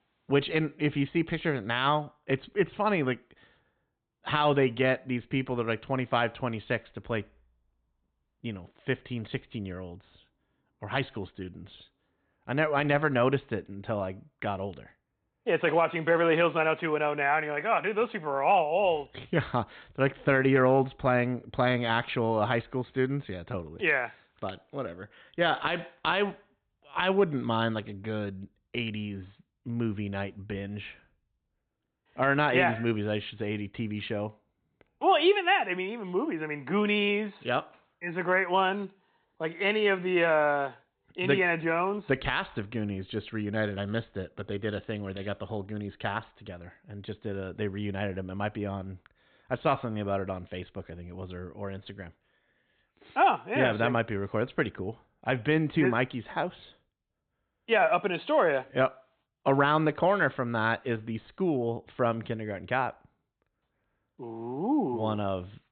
which and if you see pictures now it's it's funny like how they get these people that are like 25 26 to play you know 15 16 year olds or high school students i never i never noticed it until i got older yeah, it's like watching Beverly Hills 90210 now and you're like oh dude those people are all old yeah they're like 30 year olds playing playing actual high school students yeah totally yeah but whatever yeah i i i wouldn't mind like a good 80s movie night binge or not yeah. 80s movies, I should say 80s TV show. Well, even that, I mean, even movies. I mean, Goonies yep. is a great one. Like any of the uh, Indiana the, Jones. The cast of Goonies just reunited. I missed it, but they did a thing where they got the whole Goonies cast together and just did a. They reunited them. It might be on, I saw something about it on Facebook, I think it was, or, or Instagram. Oh, yeah. Yeah, that might be recorded. That's pretty cool. I've been to did, Mikey's house. Yeah, up in Astoria. Yep. Around the corner from that is the school from *Kindergarten Cop*. Ooh. One of